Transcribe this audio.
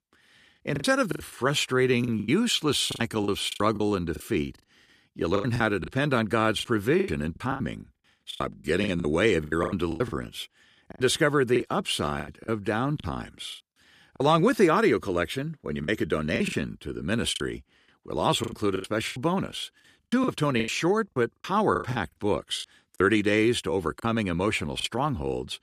Instead of the frustrating, useless cycle of struggle and defeat, you learn how to depend on God's provision and timing, stop getting in the way of your own deliverance, and discover the upside of down times. Along with the audio collection, when you make a donation to the ministry, we'll also include a special bonus two of Tony's short but power packed books, 30 Days to Overcoming Emotional Strongholds